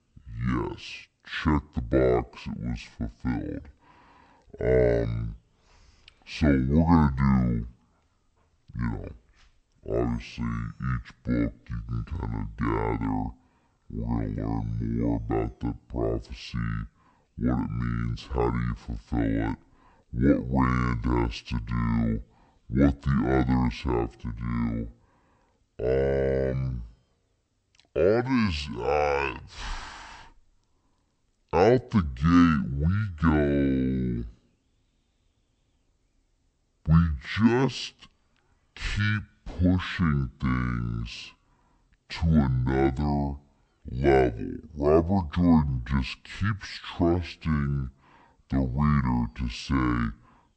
yes check the box it was fulfilled um, so we're going to do you know obviously each book you can kind of gather we're going to learn more about that prophecy what it means how do you fulfill it what rand has to do what the others have to do um, all this uh, out the gate we go we just keep pushing things to another level. Robert Jordan just keeps trusting the reader to say,